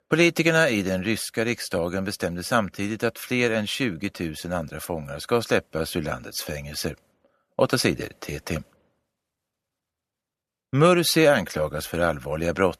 Politikerna i den ryska riksdagen bestämde samtidigt att fler än 20 000 andra fångar ska släppas ur landets fängelser. Åtta sidor TT. Mursi anklagas för allvarliga